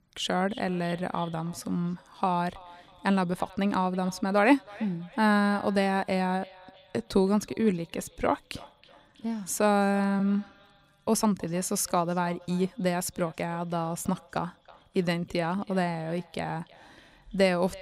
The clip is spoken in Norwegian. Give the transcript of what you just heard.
sjøl, eller av dem som har en eller annen befatning av dem som er dårlige. Mm. Uh, og det er to ganske ulike språk. Ja. Så, og samtidig så skal det være i det språket jeg da snakka i den tida. Og det er jo ikke, det er jo